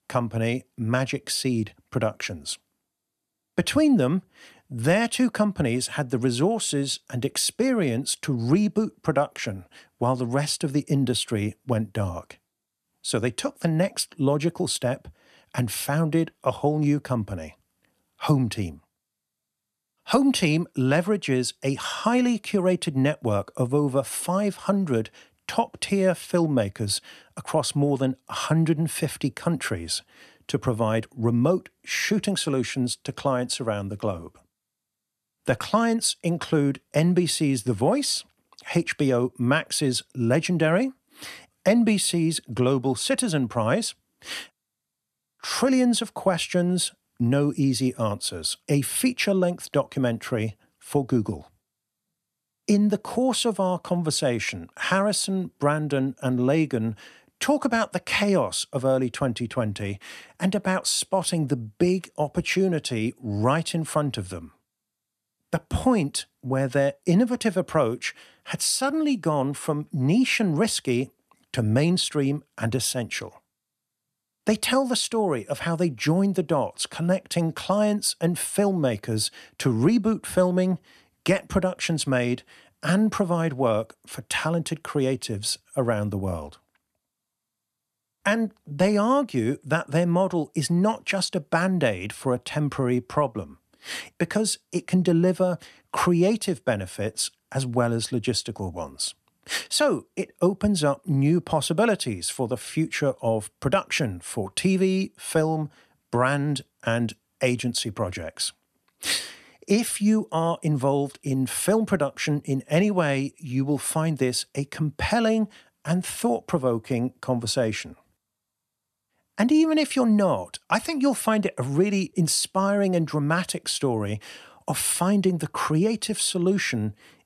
company, Magic Seed Productions. Between them, their two companies had the resources and experience to reboot production while the rest of the industry went dark. So they took the next logical step and founded a whole new company, HomeTeam. HomeTeam leverages a highly curated network of over 500 top-tier filmmakers across more than 150 countries to provide remote shooting solutions to clients around the globe. Their clients include NBC's The Voice, HBO Max's Legendary NBC's Global Citizen Prize, Trillions of Questions, No Easy Answers, a feature length documentary for Google. In the course of our conversation, Harrison, Brandon, and Lagan talk about the chaos of early 2020 and about spotting the big opportunity right in front of them. The point where their innovative approach had suddenly gone from niche and risky. To mainstream and essential. They tell the story of how they joined the dots, connecting clients and filmmakers to reboot filming, get productions made, and provide work for talented creatives around the world. And they argue that their model is not just a band aid for a temporary problem, because it can deliver creative benefits as well as logistical ones. So, it opens up new possibilities for the future of production for TV, film, brand, and agency projects. If you are involved in film production in any way, you will find this a compelling and thought provoking conversation. And even if you're not, I think you'll find it a really inspiring and dramatic story of finding the creative solution